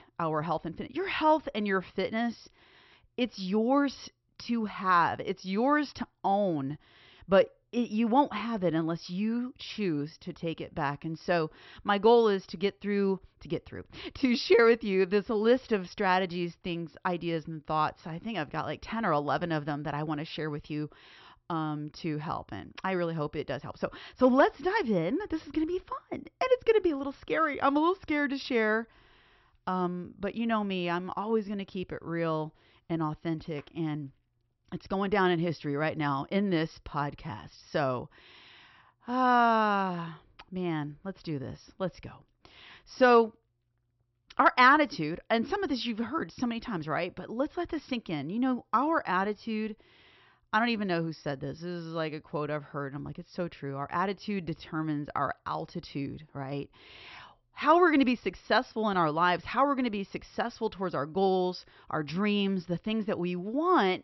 our health and fitness. Your health and your fitness, it's yours to have it's yours to own but it, you won't have it unless you choose to take it back and so my goal is to get through to get through to share with you this list of strategies things ideas and thoughts i think i've got like 10 or 11 of them that i want to share with you um, to help and i really hope it does help so so let's dive in this is gonna be fun and it's gonna be a little scary i'm a little scared to share um, but you know me i'm always gonna keep it real and authentic and it's going down in history right now in this podcast. So, ah, uh, man, let's do this. Let's go. So, our attitude, and some of this you've heard so many times, right? But let's let this sink in. You know, our attitude, I don't even know who said this. This is like a quote I've heard. And I'm like, it's so true. Our attitude determines our altitude, right? How we're going to be successful in our lives, how we're going to be successful towards our goals, our dreams, the things that we want